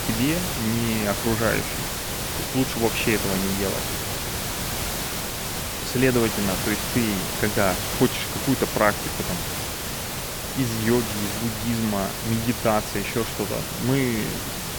тебе, ни окружающим. То есть лучше вообще этого не делать. Следовательно, то есть ты, когда хочешь какую-то практику там, из йоги, из буддизма, медитации, еще что-то, мы